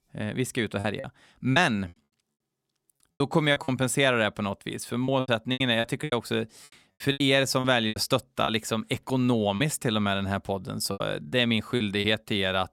uh, vi ska ut och härja. Men då kommer jag kompensera det på något vis. För målsättningen är, jag tycker det är också för er som väljer att stötta liksom ekonomiskt till och med den här podden så det är min skyldighet till er